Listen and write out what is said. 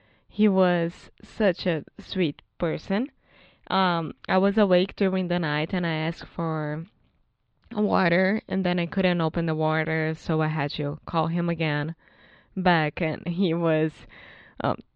he was such a sweet person um, I was awake during the night and I asked for water and then I couldn't open the water so I had to call him again back and he was um